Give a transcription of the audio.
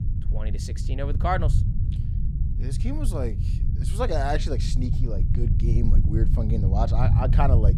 to sixteen over the Cardinals. This game was like this was like an actually like sneaky, like good game, like weird fun game to watch. I, I kinda